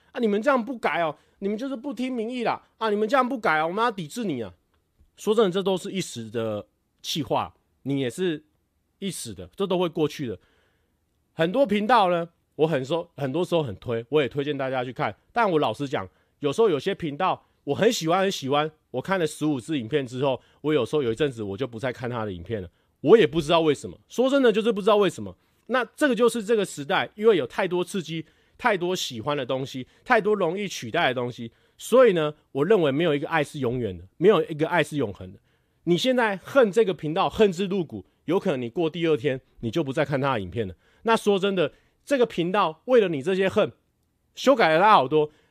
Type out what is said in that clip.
啊，你们这样不改哦，你们就是不听民意啦啊，你们这样不改啊、哦，我们要抵制你啊。说真的，这都是一时的气话，你也是一时的，这都会过去的。很多频道呢，我很说，很多时候很推，我也推荐大家去看，但我老实讲，有时候有些频道。我很喜欢很喜欢，我看了十五次影片之后，我有时候有一阵子我就不再看他的影片了，我也不知道为什么。说真的，就是不知道为什么。那这个就是这个时代，因为有太多刺激，太多喜欢的东西，太多容易取代的东西，所以呢，我认为没有一个爱是永远的，没有一个爱是永恒的。你现在恨这个频道，恨之入骨，有可能你过第二天你就不再看他的影片了。那说真的，这个频道为了你这些恨，修改了他好多